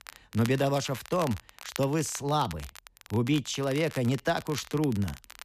но беда ваша в том, что вы слабы. Убить человека не так уж трудно,